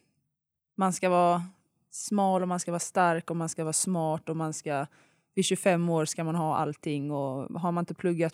Man ska vara smal, och man ska vara stark och man ska vara smart. Och man ska, vid 25 år ska man ha allting. Och har man inte